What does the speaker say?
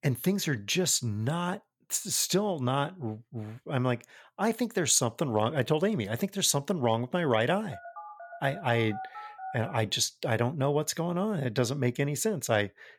and things are just not Still not. I'm like, I think there's something wrong. I told Amy, I think there's something wrong with my right eye. I I and I just I don't know what's going on. It doesn't make any sense. I